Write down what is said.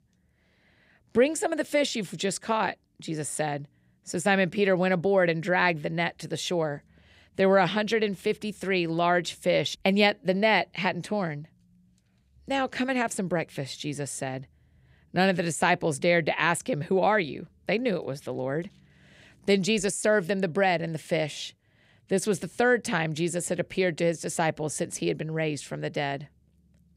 Bring some of the fish you've just caught, Jesus said. So Simon Peter went aboard and dragged the net to the shore. There were 153 large fish, and yet the net hadn't torn. Now come and have some breakfast, Jesus said. None of the disciples dared to ask him, Who are you? They knew it was the Lord. Then Jesus served them the bread and the fish. This was the third time Jesus had appeared to his disciples since he had been raised from the dead.